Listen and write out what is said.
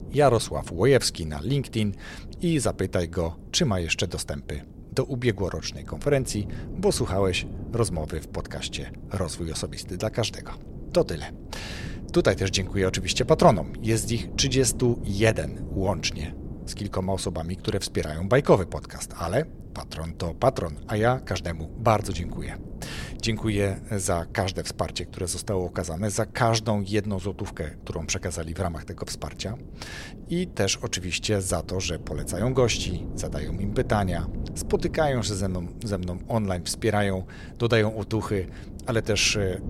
Jarosław Łojewski na LinkedIn i zapytaj go, czy ma jeszcze dostępy. Do ubiegłorocznej konferencji, bo słuchałeś rozmowy w podcaście Rozwój Osobisty dla Każdego. To tyle. Tutaj też dziękuję oczywiście patronom. Jest ich 31, łącznie z kilkoma osobami, które wspierają bajkowy podcast, ale patron to patron, a ja każdemu bardzo dziękuję. Dziękuję za każde wsparcie, które zostało okazane, za każdą jedną złotówkę, którą przekazali w ramach tego wsparcia, i też oczywiście za to, że polecają gości, zadają im pytania. Spotykają się ze mną, ze mną online, wspierają, dodają otuchy, ale też